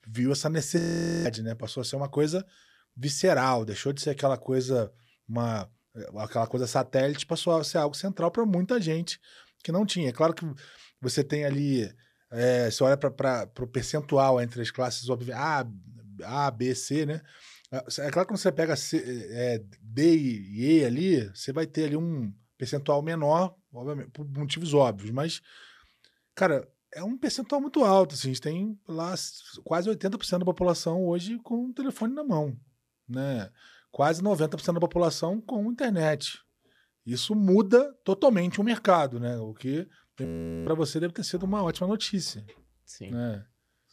viu essa necessidade né, passou a ser uma coisa visceral deixou de ser aquela coisa uma aquela coisa satélite passou a ser algo central para muita gente que não tinha claro que você tem ali é, você olha para o percentual entre as classes a, a, B, C, né? É claro que quando você pega B é, e E ali, você vai ter ali um percentual menor, obviamente, por motivos óbvios, mas. Cara, é um percentual muito alto. Assim, a gente tem lá quase 80% da população hoje com um telefone na mão. né? Quase 90% da população com internet. Isso muda totalmente o mercado, né? O que. você deve ter sido uma ótima notícia. Sim. Né? Sem dúvida, né? E assim, a gente, até áreas remotas, né? A gente já está começando a, a olhar alguns projetos para áreas mais